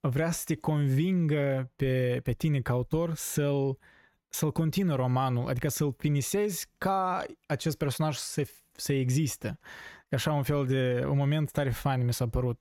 vrea să te convingă pe, pe tine ca autor să-l să continue romanul, adică să-l pinisezi ca acest personaj să, să existe. așa un fel de un moment tare fain mi s-a